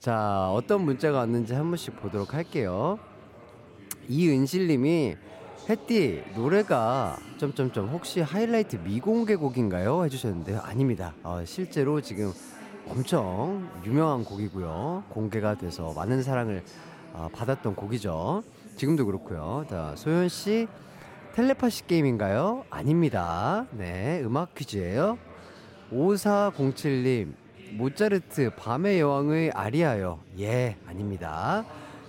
자, 어떤 문자가 왔는지 한 번씩 보도록 할게요. 이은실 님이, 혜띠, 노래가, 점점점, 혹시 하이라이트 미공개 곡인가요? 해주셨는데요. 아닙니다. 실제로 지금 엄청 유명한 곡이고요. 공개가 돼서 많은 사랑을 받았던 곡이죠. 지금도 그렇고요. 자, 소연씨, 텔레파시 게임인가요? 아닙니다. 네. 음악 퀴즈예요. 5407님. 모차르트 밤의 여왕의 아리아요. 예, 아닙니다.